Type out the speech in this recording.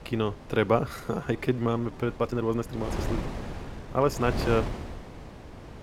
kino treba, aj keď máme predplatené rôzne streamovacie služby. Ale snať